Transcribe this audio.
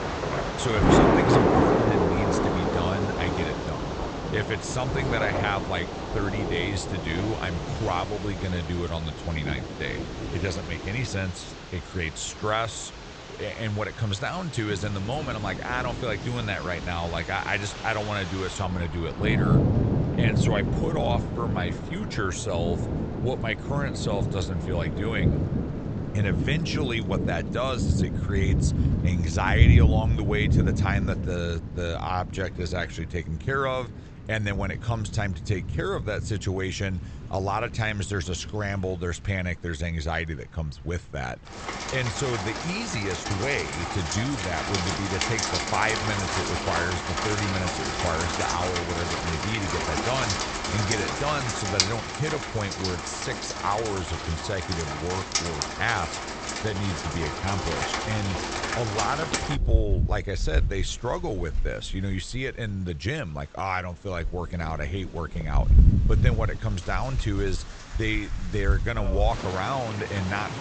So if something's important and needs to be done, I get it done. If it's something that I have like 30 days to do, I'm probably going to do it on the 29th day it doesn't make any sense it creates stress and what it comes down to is in the moment i'm like i don't feel like doing that right now like i just i don't want to do it so i'm going to do it later and so i put off for my future self what my current self doesn't feel like doing and eventually what that does is it creates anxiety along the way to the time that the the object is actually taken care of and then, when it comes time to take care of that situation, a lot of times there's a scramble, there's panic, there's anxiety that comes with that. And so, the easiest way to do that would be to take the five minutes it requires, the 30 minutes it requires, the hour, whatever it may be, to get that done and get it done so that I don't hit a point where it's six hours of consecutive work or task that needs to be accomplished. And a lot of people like i said they struggle with this you know you see it in the gym like oh i don't feel like working out i hate working out but then what it comes down to is they they're going to walk around and not